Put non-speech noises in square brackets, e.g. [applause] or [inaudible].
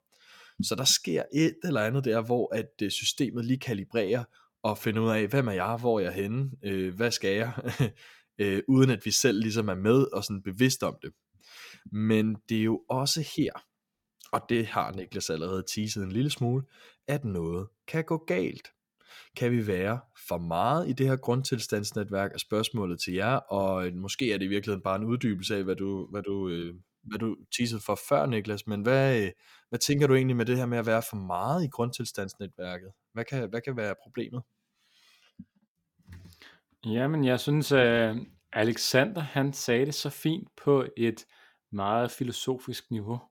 så der sker et eller andet der hvor at øh, systemet lige kalibrerer og finder ud af hvem er jeg, hvor er jeg henne øh, hvad skal jeg [laughs] Øh, uden at vi selv ligesom er med og sådan bevidst om det. Men det er jo også her, og det har Niklas allerede teaset en lille smule, at noget kan gå galt. Kan vi være for meget i det her grundtilstandsnetværk, er spørgsmålet til jer, og måske er det i virkeligheden bare en uddybelse af, hvad du, hvad du, hvad du teasede for før, Niklas, men hvad, hvad tænker du egentlig med det her med at være for meget i grundtilstandsnetværket? Hvad kan, hvad kan være problemet? Jamen, jeg synes, at Alexander, han sagde det så fint på et meget filosofisk niveau,